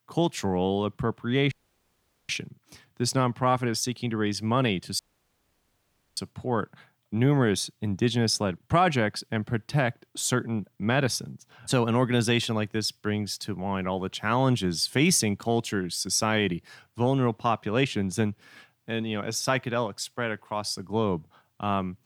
cultural appropriation. This nonprofit is seeking to raise money to support. Numerous indigenous-led projects and protect certain medicines. So, an organization like this brings to mind all the challenges facing cultures, society, vulnerable populations, and and you know, as psychedelics spread across the globe, um,